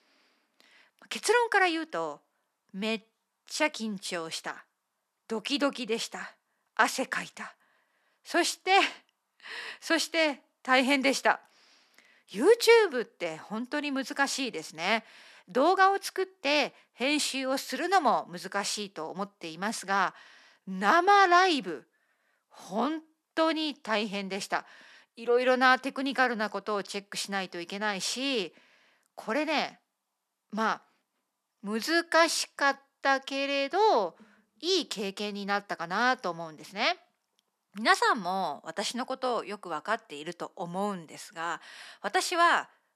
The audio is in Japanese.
結論から言うと、めっちゃ緊張した。ドキドキでした。汗かいた。そして、そして大変でした。YouTube って本当に難しいですね。動画を作って編集をするのも難しいと思っていますが生ライブ本当に大変でしたいろいろなテクニカルなことをチェックしないといけないしこれねまあ難しかったけれどいい経験になったかなと思うんですね皆さんも私のことをよくわかっていると思うんですが私は